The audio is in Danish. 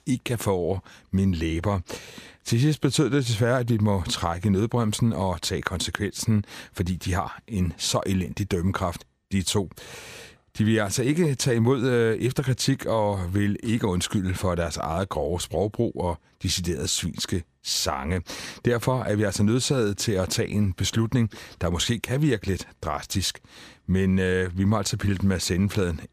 ikke kan få over min læber. Til sidst betød det desværre, at vi må trække nødbremsen og tage konsekvensen, fordi de har en så elendig dømmekraft, de to. De vil altså ikke tage imod efterkritik og vil ikke undskylde for deres eget grove sprogbrug og dissiderede svinske sange. Derfor er vi altså nødsaget til at tage en beslutning, der måske kan virke lidt drastisk. Men øh, vi må altså pille dem af sendefladen